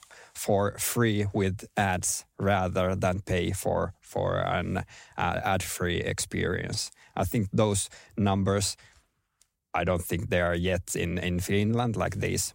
for free with ads rather than pay for, for an uh, ad free experience. I think those numbers, I don't think they are yet in, in Finland like this,